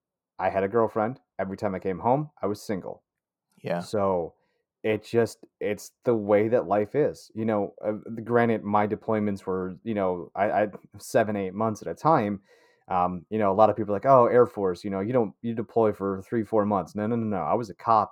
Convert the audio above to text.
I had a girlfriend. Every time I came home, I was single. Yeah. So it just it's the way that life is you know Granted, my deployments were you know i i 7 8 months at a time um you know a lot of people are like oh air force you know you don't you deploy for 3 4 months no no no no i was a cop